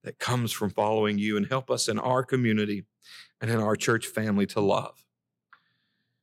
that comes from following you and help us in our community and in our church family to love.